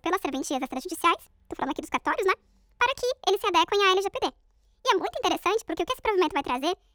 pelas serventias extrajudiciais, estou falando aqui dos cartórios, né, para que eles se adequem à LGPD. E é muito interessante porque o que esse provimento vai trazer